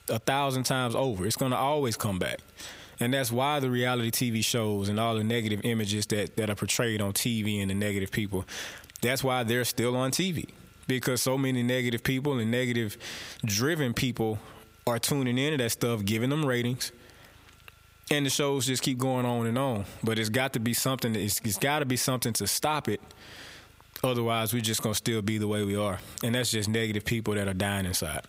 a thousand times over. It's gonna always come back. And that's why the reality TV shows and all the negative images that, that are portrayed on TV and the negative people, that's why they're still on TV. Because so many negative people and negative driven people are tuning into that stuff, giving them ratings. And the shows just keep going on and on, but it's got to be something. That it's it's got to be something to stop it. Otherwise, we're just gonna still be the way we are, and that's just negative people that are dying inside.